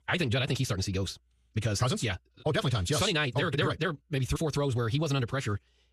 I think Judd, I think he's starting to see ghosts because Cousins, yeah. Oh, definitely times, yes. Sunny night, there are oh, right. maybe three four throws where he wasn't under pressure